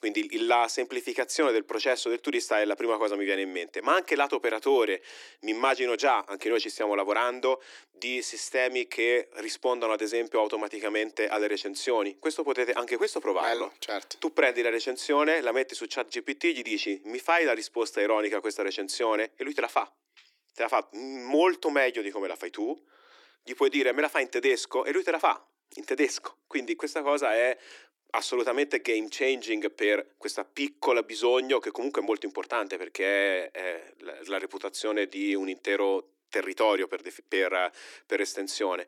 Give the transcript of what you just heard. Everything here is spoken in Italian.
la semplificazione del processo del turista è la prima cosa che mi viene in mente. Ma anche lato operatore. Mi immagino già, anche noi ci stiamo lavorando di sistemi che rispondano, ad esempio, automaticamente alle recensioni. Questo potete anche questo provarlo. Bello, certo. Tu prendi la recensione, la metti su chat GPT gli dici: mi fai la risposta ironica a questa recensione, e lui te la fa. Te la fa molto meglio di come la fai tu. Gli puoi dire, me la fa in tedesco? E lui te la fa in tedesco. Quindi, questa cosa è assolutamente game changing per questo piccolo bisogno che comunque è molto importante perché è la reputazione di un intero territorio per, per, per estensione